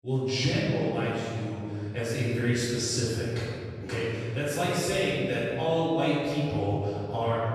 will generalize you as a very specific. Okay, that's like saying that all white people are